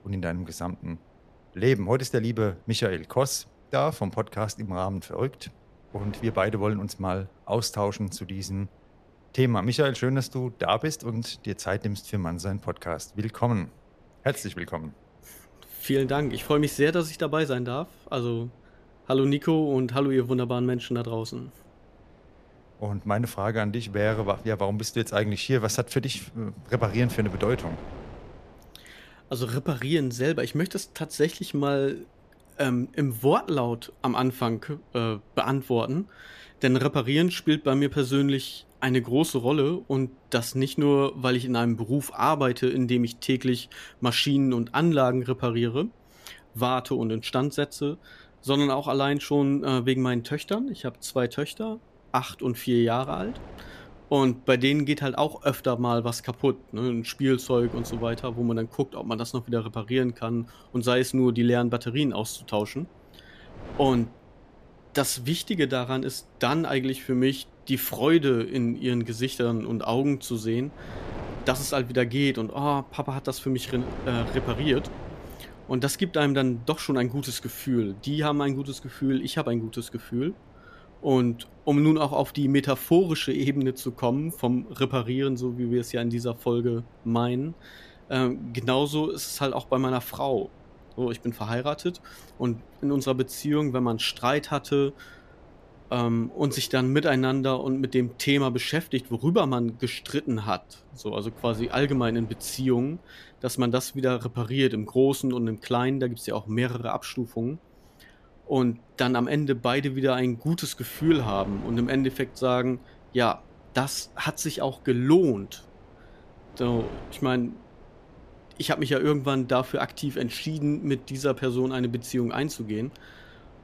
und in deinem gesamten Leben. Heute ist der liebe Michael Koss da vom Podcast im Rahmen Verrückt. Und wir beide wollen uns mal austauschen zu diesem Thema. Michael, schön, dass du da bist und dir Zeit nimmst für mein Sein Podcast. Willkommen. Herzlich willkommen. Vielen Dank. Ich freue mich sehr, dass ich dabei sein darf. Also hallo Nico und hallo ihr wunderbaren Menschen da draußen. Und meine Frage an dich wäre wa- ja, warum bist du jetzt eigentlich hier? Was hat für dich äh, reparieren für eine Bedeutung? Also reparieren selber. Ich möchte es tatsächlich mal ähm, im Wortlaut am Anfang äh, beantworten, denn reparieren spielt bei mir persönlich eine große Rolle und das nicht nur, weil ich in einem Beruf arbeite, in dem ich täglich Maschinen und Anlagen repariere, warte und Instand setze, sondern auch allein schon äh, wegen meinen Töchtern. Ich habe zwei Töchter, acht und vier Jahre alt. Und bei denen geht halt auch öfter mal was kaputt, ne? ein Spielzeug und so weiter, wo man dann guckt, ob man das noch wieder reparieren kann und sei es nur, die leeren Batterien auszutauschen. Und das Wichtige daran ist dann eigentlich für mich die Freude in ihren Gesichtern und Augen zu sehen, dass es halt wieder geht und oh, Papa hat das für mich re- äh repariert. Und das gibt einem dann doch schon ein gutes Gefühl. Die haben ein gutes Gefühl, ich habe ein gutes Gefühl. Und um nun auch auf die metaphorische Ebene zu kommen vom Reparieren, so wie wir es ja in dieser Folge meinen, ähm, genauso ist es halt auch bei meiner Frau. So, ich bin verheiratet und in unserer Beziehung, wenn man Streit hatte ähm, und sich dann miteinander und mit dem Thema beschäftigt, worüber man gestritten hat, so also quasi allgemein in Beziehungen, dass man das wieder repariert im Großen und im Kleinen, da gibt es ja auch mehrere Abstufungen. Und dann am Ende beide wieder ein gutes Gefühl haben und im Endeffekt sagen, ja, das hat sich auch gelohnt. So, ich meine, ich habe mich ja irgendwann dafür aktiv entschieden, mit dieser Person eine Beziehung einzugehen.